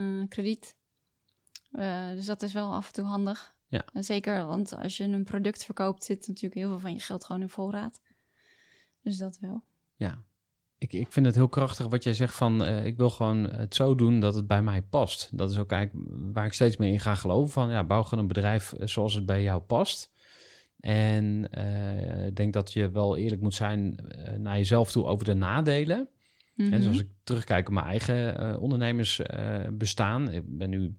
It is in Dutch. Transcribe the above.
krediet, uh, dus dat is wel af en toe handig. Ja. Zeker, want als je een product verkoopt, zit natuurlijk heel veel van je geld gewoon in voorraad. Dus dat wel. Ja. Ik, ik vind het heel krachtig wat jij zegt, van uh, ik wil gewoon het zo doen dat het bij mij past. Dat is ook eigenlijk waar ik steeds meer in ga geloven. Van, ja, bouw gewoon een bedrijf zoals het bij jou past. En uh, ik denk dat je wel eerlijk moet zijn naar jezelf toe over de nadelen. Mm-hmm. En dus als ik terugkijk op mijn eigen uh, ondernemers uh, bestaan, ik ben nu